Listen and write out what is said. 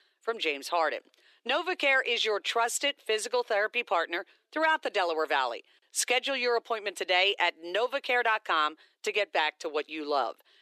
from James Harden. Novacare is your trusted physical therapy partner throughout the Delaware Valley. Schedule your appointment today at Novacare.com to get back to what you love.